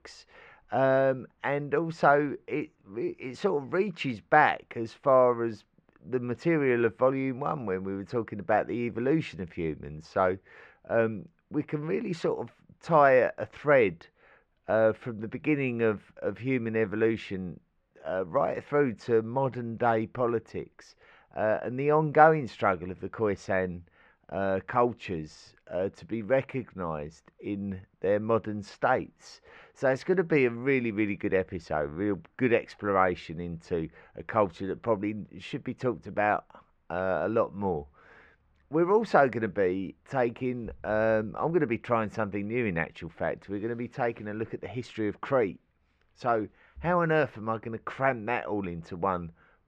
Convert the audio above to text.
um, and also it it sort of reaches back as far as the material of Volume One when we were talking about the evolution of humans. So um, we can really sort of Tie a thread uh, from the beginning of, of human evolution uh, right through to modern day politics uh, and the ongoing struggle of the Khoisan uh, cultures uh, to be recognized in their modern states. So it's going to be a really, really good episode, a real good exploration into a culture that probably should be talked about uh, a lot more. We're also going to be taking. Um, I'm going to be trying something new. In actual fact, we're going to be taking a look at the history of Crete. So, how on earth am I going to cram that all into one